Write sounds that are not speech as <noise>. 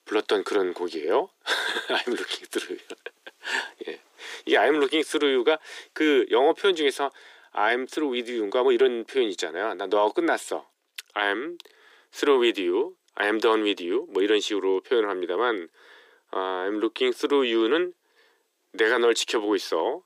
불렀던 그런 곡이에요. <laughs> I'm looking through. <laughs> 예. 이 I'm looking through가 그 영어 표현 중에서 I'm through with you인가 뭐 이런 표현이 있잖아요. 나 너하고 끝났어. I'm through with you. I'm done with you. 뭐 이런 식으로 표현을 합니다만 I'm looking through y 는 내가 널 지켜보고 있어.